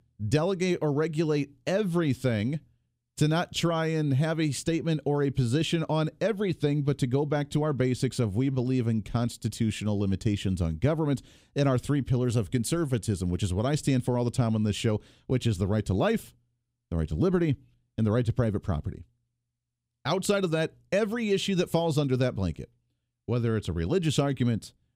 delegate or regulate everything. To not try and have a statement or a position on everything, but to go back to our basics of we believe in constitutional limitations on government and our three pillars of conservatism, which is what I stand for all the time on this show, which is the right to life, the right to liberty, and the right to private property. Outside of that, every issue that falls under that blanket, whether it's a religious argument,